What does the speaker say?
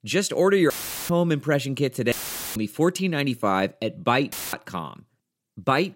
Just order your home impression kit today only $14.95 at bite.com. Bite